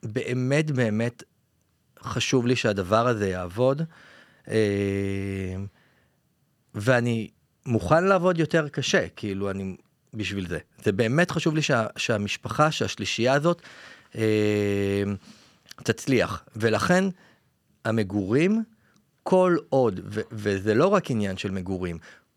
באמת באמת חשוב לי שהדבר הזה יעבוד, ואני מוכן לעבוד יותר קשה, כאילו, אני בשביל זה. זה באמת חשוב לי שה... שהמשפחה, שהשלישייה הזאת, Ee, תצליח, ולכן המגורים, כל עוד, ו, וזה לא רק עניין של מגורים,